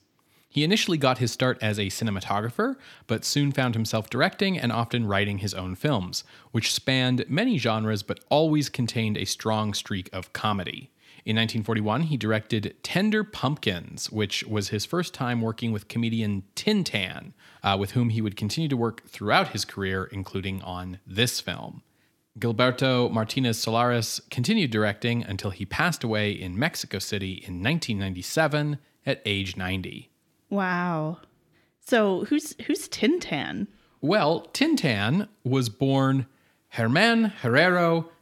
He initially got his start as a cinematographer, but soon found himself directing and often writing his own films, which spanned many genres but always contained a strong streak of comedy. In 1941, he directed Tender Pumpkins, which was his first time working with comedian Tin Tan, uh, with whom he would continue to work throughout his career, including on this film. Gilberto Martinez Solaris continued directing until he passed away in Mexico City in 1997 at age 90. Wow. So who's who's Tintan? Well, Tintan was born Herman Herrero